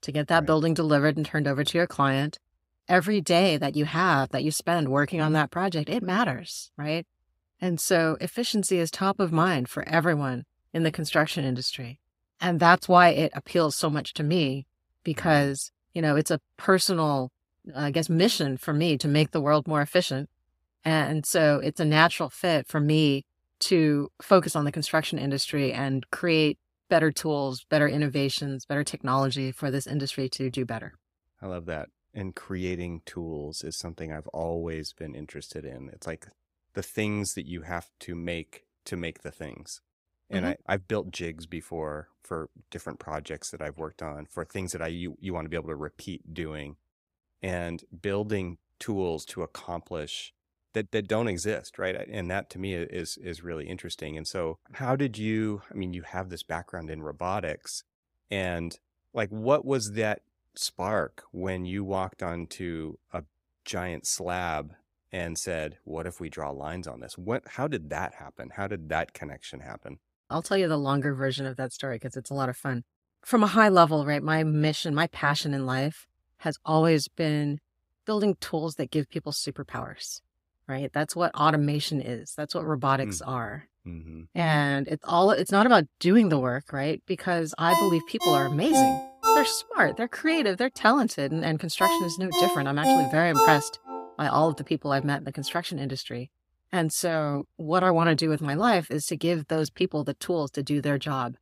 To get that right. building delivered and turned over to your client, every day that you have, that you spend working on that project, it matters, right? And so efficiency is top of mind for everyone in the construction industry. And that's why it appeals so much to me because, you know, it's a personal, I guess, mission for me to make the world more efficient. And so it's a natural fit for me to focus on the construction industry and create. Better tools, better innovations, better technology for this industry to do better. I love that. And creating tools is something I've always been interested in. It's like the things that you have to make to make the things. And mm-hmm. I, I've built jigs before for different projects that I've worked on for things that I you, you want to be able to repeat doing, and building tools to accomplish that that don't exist, right? And that to me is is really interesting. And so, how did you I mean, you have this background in robotics and like what was that spark when you walked onto a giant slab and said, "What if we draw lines on this?" What how did that happen? How did that connection happen? I'll tell you the longer version of that story cuz it's a lot of fun. From a high level, right, my mission, my passion in life has always been building tools that give people superpowers. Right. That's what automation is. That's what robotics mm. are. Mm-hmm. And it's all, it's not about doing the work. Right. Because I believe people are amazing. They're smart. They're creative. They're talented. And, and construction is no different. I'm actually very impressed by all of the people I've met in the construction industry. And so, what I want to do with my life is to give those people the tools to do their job